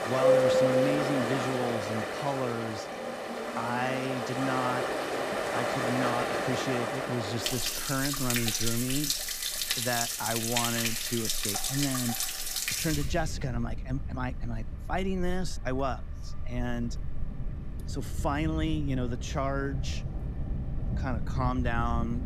while there were some amazing visuals and colors, I did not, I could not appreciate it, it was just this current running through me that I wanted to escape. And then I turned to Jessica and I'm like, am, am I am I fighting this? I was. And so finally, you know, the charge kind of calmed down.